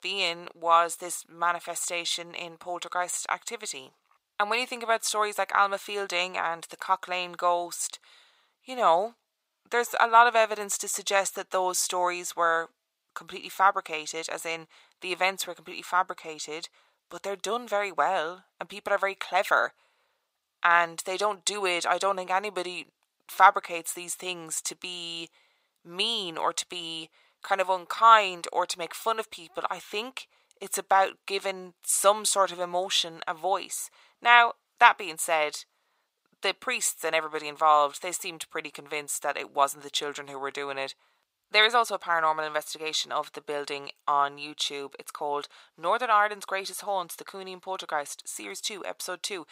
being was this manifestation in poltergeist activity. and when you think about stories like alma fielding and the cock lane ghost, you know, there's a lot of evidence to suggest that those stories were completely fabricated, as in the events were completely fabricated but they're done very well and people are very clever and they don't do it i don't think anybody fabricates these things to be mean or to be kind of unkind or to make fun of people i think it's about giving some sort of emotion a voice now that being said the priests and everybody involved they seemed pretty convinced that it wasn't the children who were doing it there is also a paranormal investigation of the building on YouTube. It's called Northern Ireland's Greatest Haunts, The Cooney and Pottergeist, Series 2, Episode 2.